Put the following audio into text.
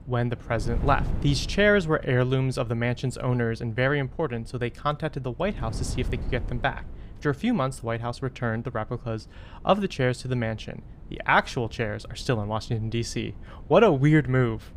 when the president left. These chairs were heirlooms of the mansion's owners and very important, so they contacted the White House to see if they could get them back after a few months the white house returned the replicas of the chairs to the mansion the actual chairs are still in washington d c what a weird move